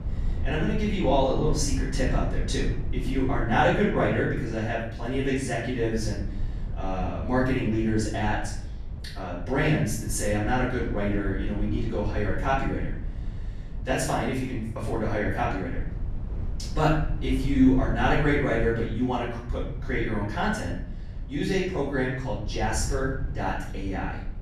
And I'm going to give you all a little secret tip out there too. If you are not a good writer, because I have plenty of executives and uh, marketing leaders at uh, brands that say, I'm not a good writer, you know, we need to go hire a copywriter. That's fine if you can afford to hire a copywriter. But if you are not a great writer, but you want to create your own content, Use a program called jasper.ai.